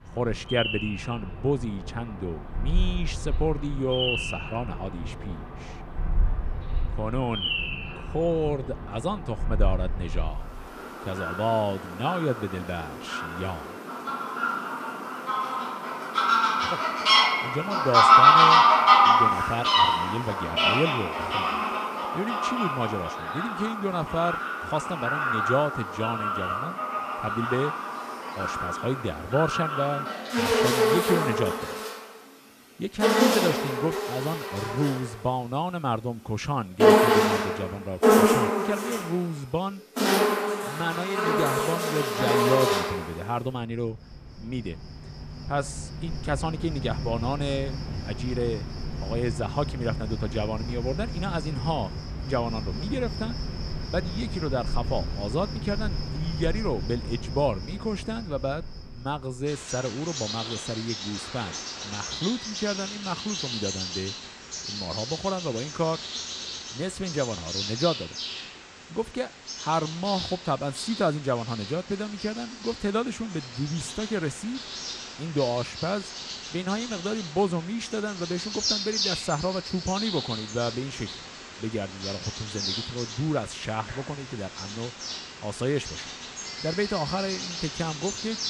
خورشگر به دیشان بزی چند و میش سپردی و صحرا نهادیش پیش کنون کرد از آن تخمه دارد نجات که از آباد ناید به دلبرش یاد خب اینجا ما داستان این دو نفر ارمایل و گرمایل رو خوندیم ببینیم چی بود ماجراشون دیدیم که این دو نفر خواستن برای نجات جان جوانان تبدیل به آشپزهای های دربارشن و هر شب یکی رو نجات بدن یک کلمه اینجا داشتیم گفت از آن روزبانان مردم کشان گرفته دو مرد جوان را کشان این کلمه روزبان معنای نگهبان یا جلاد میتونه بده هر دو معنی رو میده پس این کسانی که نگهبانان اجیر آقای زها که میرفتن دو تا جوان آوردن اینا از اینها این جوانان رو میگرفتن بعد یکی رو در خفا آزاد میکردن دیگری رو بل اجبار میکشتند و بعد مغز سر او رو با مغز سر یک گوسفند مخلوط میکردن این مخلوط رو میدادند به این مارها بخورن و با این کار نصف این جوانها رو نجات دادند گفت که هر ماه خب طبعا سی تا از این جوانها نجات پیدا میکردن گفت تعدادشون به دیویستا که رسید این دو آشپز به یه مقداری بز و میش دادن و بهشون گفتن برید در صحرا و چوپانی بکنید و به این شکل بگردید برای خودتون زندگیتون رو دور از شهر بکنید که در امن و آسایش باشید در بیت آخر این تکه هم گفت